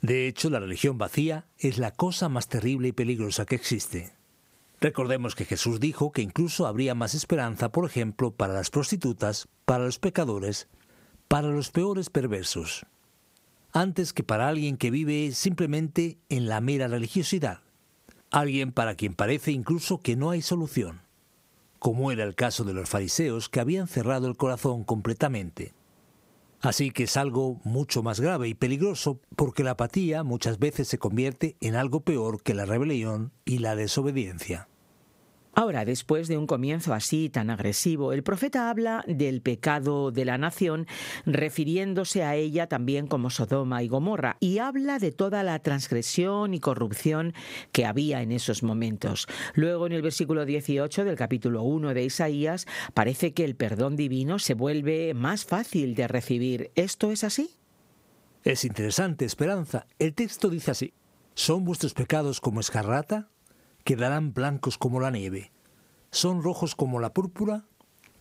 De hecho, la religión vacía es la cosa más terrible y peligrosa que existe. Recordemos que Jesús dijo que incluso habría más esperanza, por ejemplo, para las prostitutas, para los pecadores, para los peores perversos, antes que para alguien que vive simplemente en la mera religiosidad, alguien para quien parece incluso que no hay solución, como era el caso de los fariseos que habían cerrado el corazón completamente. Así que es algo mucho más grave y peligroso porque la apatía muchas veces se convierte en algo peor que la rebelión y la desobediencia. Ahora, después de un comienzo así tan agresivo, el profeta habla del pecado de la nación, refiriéndose a ella también como Sodoma y Gomorra, y habla de toda la transgresión y corrupción que había en esos momentos. Luego, en el versículo 18 del capítulo 1 de Isaías, parece que el perdón divino se vuelve más fácil de recibir. ¿Esto es así? Es interesante, Esperanza. El texto dice así. ¿Son vuestros pecados como escarrata? quedarán blancos como la nieve, son rojos como la púrpura,